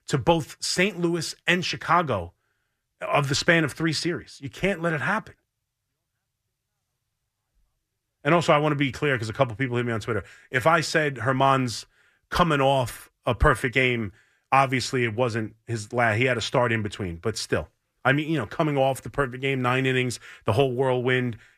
to both st louis and chicago of the span of three series you can't let it happen and also i want to be clear because a couple of people hit me on twitter if i said herman's coming off a perfect game obviously it wasn't his last he had a start in between but still i mean you know coming off the perfect game nine innings the whole whirlwind